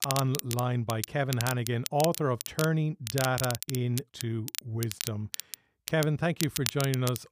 online by Kevin Hannigan, author of Turning Data into Wisdom. Kevin, thank you for joining us